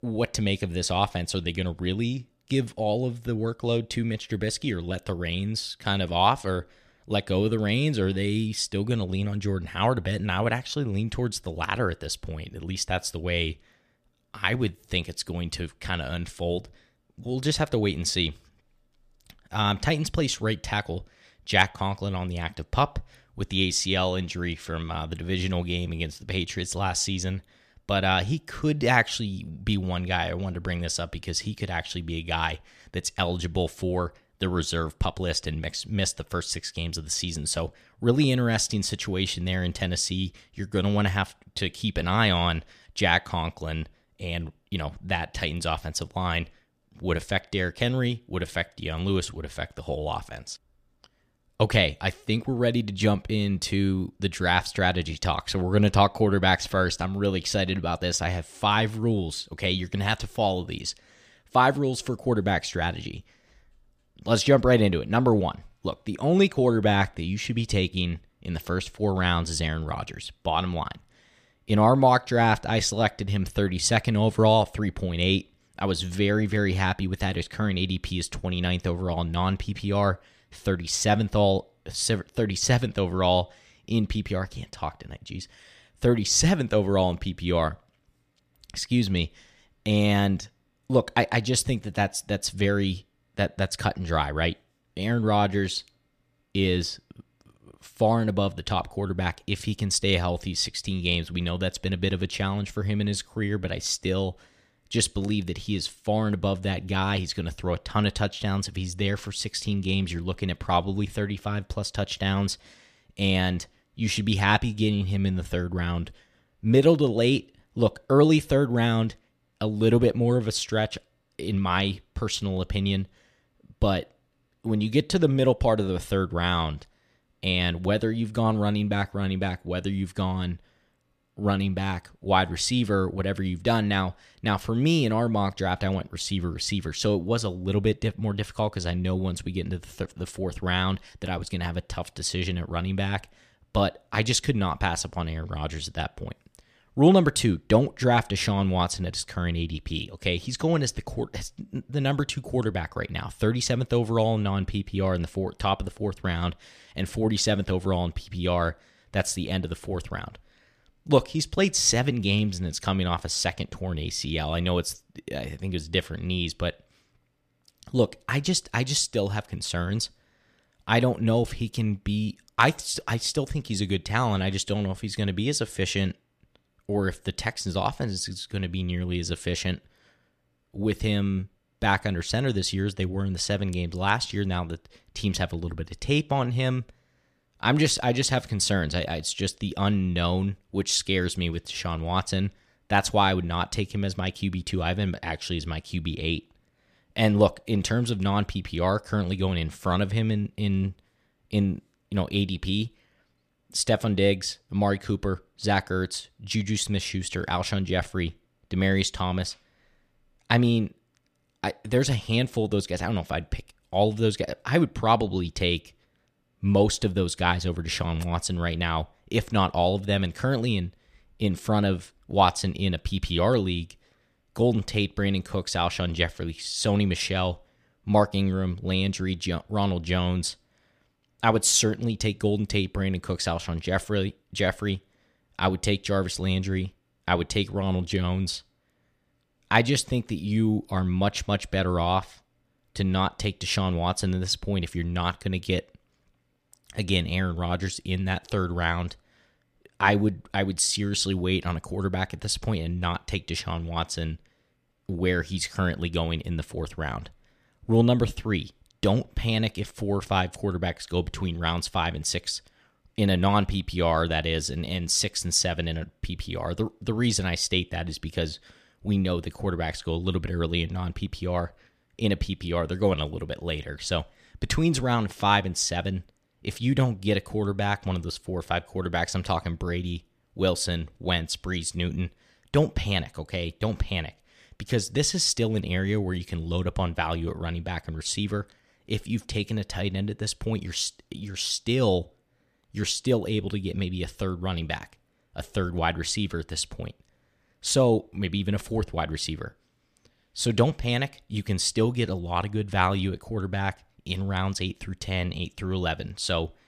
What to make of this offense? Are they going to really give all of the workload to Mitch Trubisky, or let the reins kind of off, or let go of the reins? Or are they still going to lean on Jordan Howard a bit? And I would actually lean towards the latter at this point. At least that's the way I would think it's going to kind of unfold. We'll just have to wait and see. Um, Titans placed right tackle Jack Conklin on the active pup with the ACL injury from uh, the divisional game against the Patriots last season, but uh, he could actually be one guy. I wanted to bring this up because he could actually be a guy that's eligible for the reserve pup list and missed the first six games of the season. So, really interesting situation there in Tennessee. You're going to want to have to keep an eye on Jack Conklin and you know that Titans offensive line. Would affect Derrick Henry, would affect Deion Lewis, would affect the whole offense. Okay, I think we're ready to jump into the draft strategy talk. So we're going to talk quarterbacks first. I'm really excited about this. I have five rules, okay? You're going to have to follow these. Five rules for quarterback strategy. Let's jump right into it. Number one look, the only quarterback that you should be taking in the first four rounds is Aaron Rodgers. Bottom line. In our mock draft, I selected him 32nd overall, 3.8. I was very very happy with that his current ADP is 29th overall in non-PPR, 37th all 37th overall in PPR. I Can't talk tonight, jeez. 37th overall in PPR. Excuse me. And look, I, I just think that that's that's very that that's cut and dry, right? Aaron Rodgers is far and above the top quarterback if he can stay healthy 16 games. We know that's been a bit of a challenge for him in his career, but I still just believe that he is far and above that guy. He's going to throw a ton of touchdowns. If he's there for 16 games, you're looking at probably 35 plus touchdowns. And you should be happy getting him in the third round. Middle to late, look, early third round, a little bit more of a stretch, in my personal opinion. But when you get to the middle part of the third round, and whether you've gone running back, running back, whether you've gone Running back, wide receiver, whatever you've done. Now, now for me in our mock draft, I went receiver, receiver. So it was a little bit dif- more difficult because I know once we get into the, th- the fourth round that I was going to have a tough decision at running back. But I just could not pass up on Aaron Rodgers at that point. Rule number two: Don't draft Deshaun Watson at his current ADP. Okay, he's going as the qu- as the number two quarterback right now, thirty seventh overall non PPR in the four- top of the fourth round, and forty seventh overall in PPR. That's the end of the fourth round. Look, he's played seven games and it's coming off a second torn ACL. I know it's, I think it was different knees, but look, I just, I just still have concerns. I don't know if he can be, I, th- I still think he's a good talent. I just don't know if he's going to be as efficient or if the Texans' offense is going to be nearly as efficient with him back under center this year as they were in the seven games last year. Now that teams have a little bit of tape on him. I'm just I just have concerns. I, I, it's just the unknown, which scares me with Deshaun Watson. That's why I would not take him as my QB two Ivan, but actually as my QB eight. And look, in terms of non ppr currently going in front of him in, in in you know ADP, Stefan Diggs, Amari Cooper, Zach Ertz, Juju Smith Schuster, Alshon Jeffrey, Demarius Thomas. I mean, I, there's a handful of those guys. I don't know if I'd pick all of those guys. I would probably take most of those guys over to Deshaun Watson right now, if not all of them, and currently in in front of Watson in a PPR league, Golden Tate, Brandon Cooks, Alshon Jeffrey, Sony Michelle, Mark Ingram, Landry, Ronald Jones. I would certainly take Golden Tate, Brandon Cooks, Alshon Jeffrey. Jeffrey. I would take Jarvis Landry. I would take Ronald Jones. I just think that you are much much better off to not take Deshaun Watson at this point if you are not going to get again Aaron Rodgers in that third round I would I would seriously wait on a quarterback at this point and not take Deshaun Watson where he's currently going in the fourth round Rule number 3 don't panic if four or five quarterbacks go between rounds 5 and 6 in a non-PPR that is and, and 6 and 7 in a PPR the the reason I state that is because we know the quarterbacks go a little bit early in non-PPR in a PPR they're going a little bit later so betweens round 5 and 7 if you don't get a quarterback, one of those four or five quarterbacks, I'm talking Brady, Wilson, Wentz, Breeze Newton, don't panic, okay? Don't panic because this is still an area where you can load up on value at running back and receiver. If you've taken a tight end at this point, you're you're still you're still able to get maybe a third running back, a third wide receiver at this point. So, maybe even a fourth wide receiver. So, don't panic. You can still get a lot of good value at quarterback in rounds eight through 10, eight through 11. So